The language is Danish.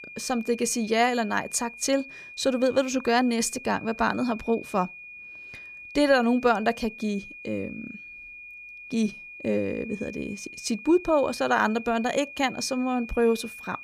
som det kan sige ja eller nej tak til, så du ved, hvad du skal gøre næste gang, hvad barnet har brug for. Det er der nogle børn, der kan give, øh, give Øh, hvad hedder det, sit bud på, og så er der andre børn, der ikke kan, og så må man prøve sig frem.